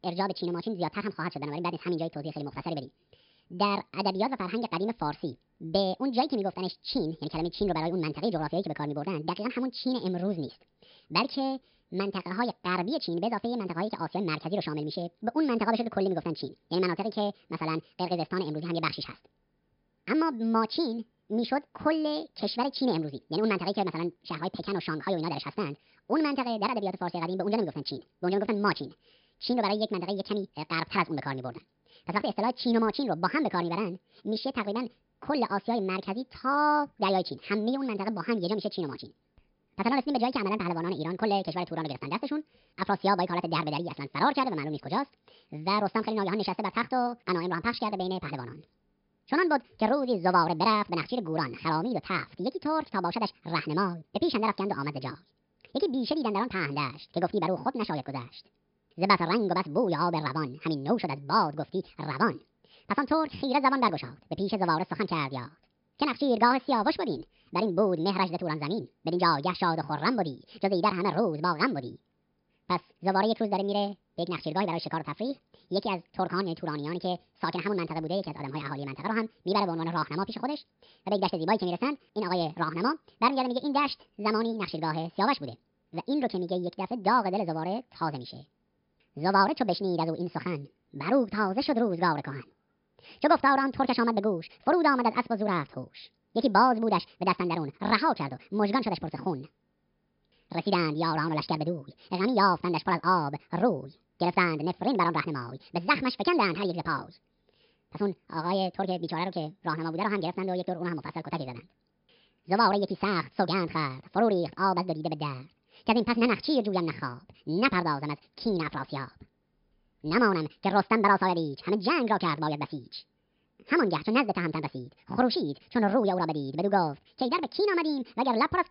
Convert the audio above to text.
ارجاب چین و ماچین زیادتر هم خواهد شد بنابراین بعد نیست همین جایی توضیح خیلی مختصری بدیم در ادبیات و فرهنگ قدیم فارسی به اون جایی که میگفتنش چین یعنی کلمه چین رو برای اون منطقه جغرافیایی که به کار می بردن, دقیقا همون چین امروز نیست بلکه منطقه های غربی چین به اضافه منطقه هایی که آسیای مرکزی رو شامل میشه به اون منطقه ها به شکل کلی میگفتن چین یعنی مناطقی که مثلا قرقزستان امروزی هم یه بخشیش هست اما ما چین میشد کل کشور چین امروزی یعنی اون منطقهی که مثلا شهرهای پکن و شانگهای و اینا درش هستند اون منطقه در ادبیات فارسی قدیم به اونجا نمیگفتن چین به اونجا میگفتن ما چین چین رو برای یک منطقه یک کمی غرب تر از اون به کار می بردن. پس وقتی اصطلاح چین و ماچین رو با هم به کار میشه می تقریبا کل آسیای مرکزی تا دریای چین همه اون منطقه با هم یه جا میشه چین و ماچین پس الان رسیدیم به جایی که عملا پهلوانان ایران کل کشور توران رو گرفتن دستشون افراسیا با یک حالت دربدری اصلا فرار کرده و معلوم نیست کجاست و رستم خیلی ناگهان نشسته بر تخت و قنایم را هم پخش کرده بین پهلوانان چنان بود که روزی زواره برفت به نخچیر گوران خرامید و تفت یکی ترک تا باشدش رهنمای به پیش اندر افکند و آمد ز جای یکی بیشه دیدن در آن پهندشت که گفتی بر او خود نشاید گذشت ز بس رنگ و بس بوی آب روان همین نو شد از باد گفتی روان پس آن ترک خیره زبان برگشاد به پیش زواره سخن کرد یاد که نقشیرگاه سیاوش بودین بر این بود مهرش ز توران زمین بدین جایگه شاد و خورم بودی جز ای در همه روز با غم بودی پس زواره یک روز داره میره به یک نخشیرگاهی برای شکار و تفریح یکی از ترکان یعنی تورانیانی که ساکن همون منطقه بوده یکی از آدمهای اهالی منطقه رو هم میبره به عنوان راهنما پیش خودش و به یک دشت زیبایی که میرسند این آقای راهنما برمیگرده میگه این دشت زمانی نقشیرگاه سیاوش بوده و این رو که میگه یک دفعه داغ دل زواره تازه میشه زواره چو بشنید از او این سخن برو تازه شد روزگار کهن چو گفتار آن ترکش آمد به گوش فرود آمد از اسب و زو رفت هوش یکی باز بودش به دستن درون رها کرد و مژگان شدش پرس خون رسیدند یاران و لشکر به دوی غمی یافتندش پر از آب روی گرفتند نفرین بر آن رهنمای به زخمش فکندند هر یک زپای پس اون آقای ترک بیچاره رو که راهنما بوده رو هم گرفتند و یک دور اون رو هم مفصل کتکش زدند زواره یکی سخت سوگند خرد فرو ریخت آب از دو دیده به درد که از این پس نه نخچیر جویم نخاب، نه نپردازم از کین افراسیاب نمانم که رستم برا سایدیچ همه جنگ را کرد باید بسیج همانگه چون نزد تهمتن رسید خروشید چون روی او را بدید بدو گفت که در به کین آمدیم وگر لب پر از